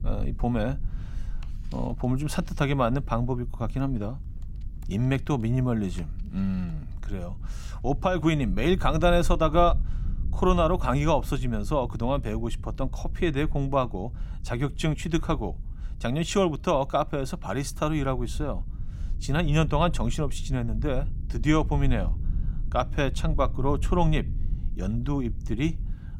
이 봄에 어 봄을 좀 산뜻하게 맞는 방법일 것 같긴 합니다.인맥도 미니멀리즘 음 그래요.오팔구이 님 매일 강단에서다가 코로나로 강의가 없어지면서 그동안 배우고 싶었던 커피에 대해 공부하고 자격증 취득하고 작년 (10월부터) 카페에서 바리스타로 일하고 있어요.지난 (2년) 동안 정신없이 지냈는데 드디어 봄이네요.카페 창밖으로 초록잎 연두잎들이